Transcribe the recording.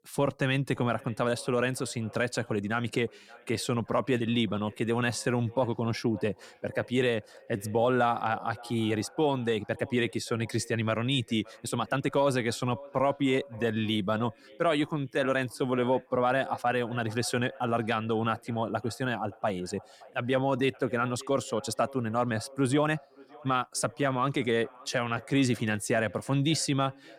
fortemente, come raccontava adesso Lorenzo, si intreccia con le dinamiche che sono proprie del Libano, che devono essere un poco conosciute per capire e a-, a chi risponde, per capire chi sono i cristiani maroniti, insomma, tante cose che sono proprie del Libano. Però io con te, Lorenzo, volevo provare a fare una riflessione allargando un attimo la questione al paese. Abbiamo detto che l'anno scorso c'è stata un'enorme esplosione. Ma sappiamo anche che c'è una crisi finanziaria profondissima,